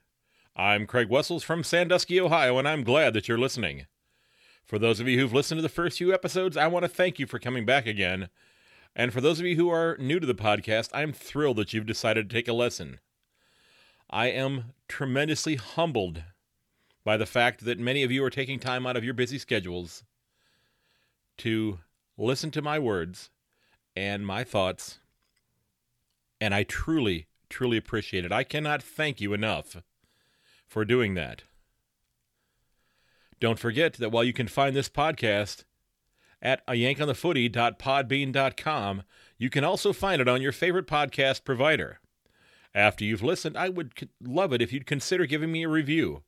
I'm Craig Wessels from Sandusky, Ohio, and I'm glad that you're listening. For those of you who've listened to the first few episodes, I want to thank you for coming back again. And for those of you who are new to the podcast, I'm thrilled that you've decided to take a lesson. I am tremendously humbled by the fact that many of you are taking time out of your busy schedules to listen to my words and my thoughts and i truly truly appreciate it i cannot thank you enough for doing that don't forget that while you can find this podcast at dot podbean. com you can also find it on your favorite podcast provider after you've listened i would love it if you'd consider giving me a review